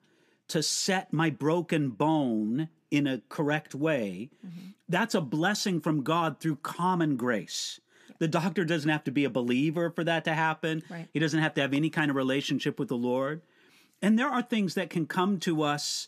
to set my broken bone in a correct way, mm-hmm. that's a blessing from God through common grace. The doctor doesn't have to be a believer for that to happen. Right. He doesn't have to have any kind of relationship with the Lord. And there are things that can come to us